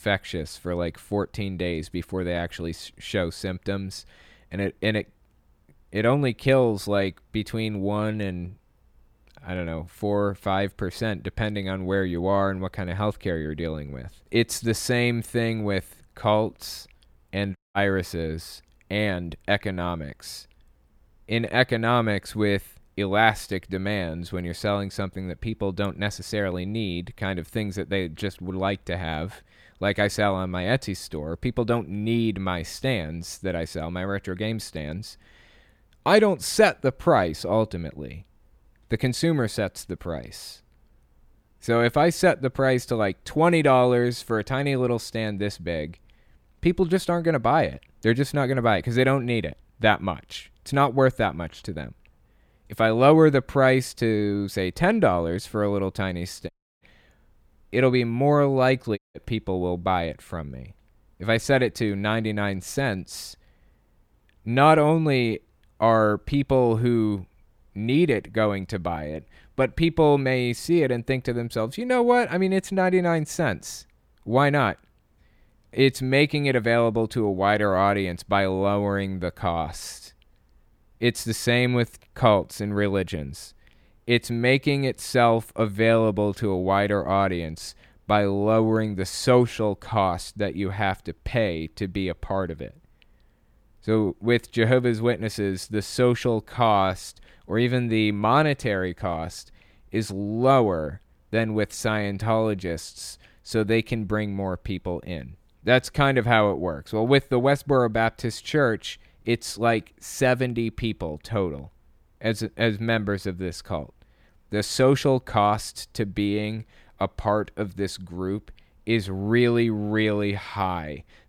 for like 14 days before they actually show symptoms and it and it it only kills like between 1 and I don't know, four or 5%, depending on where you are and what kind of healthcare you're dealing with. It's the same thing with cults and viruses and economics. In economics, with elastic demands, when you're selling something that people don't necessarily need, kind of things that they just would like to have, like I sell on my Etsy store, people don't need my stands that I sell, my retro game stands. I don't set the price ultimately. The consumer sets the price. So if I set the price to like $20 for a tiny little stand this big, people just aren't going to buy it. They're just not going to buy it because they don't need it that much. It's not worth that much to them. If I lower the price to, say, $10 for a little tiny stand, it'll be more likely that people will buy it from me. If I set it to 99 cents, not only are people who Need it going to buy it, but people may see it and think to themselves, you know what? I mean, it's 99 cents. Why not? It's making it available to a wider audience by lowering the cost. It's the same with cults and religions, it's making itself available to a wider audience by lowering the social cost that you have to pay to be a part of it so with jehovah's witnesses the social cost or even the monetary cost is lower than with scientologists so they can bring more people in that's kind of how it works well with the westboro baptist church it's like 70 people total as, as members of this cult the social cost to being a part of this group is really, really high.